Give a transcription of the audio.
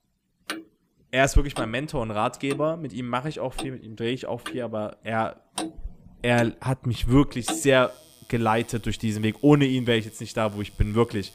er ist wirklich mein Mentor und Ratgeber. Mit ihm mache ich auch viel, mit ihm drehe ich auch viel, aber er, er hat mich wirklich sehr geleitet durch diesen Weg. Ohne ihn wäre ich jetzt nicht da, wo ich bin, wirklich.